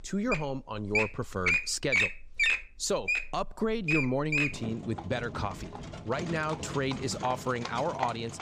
to your home on your preferred schedule so upgrade your morning routine with better coffee right now trade is offering our audience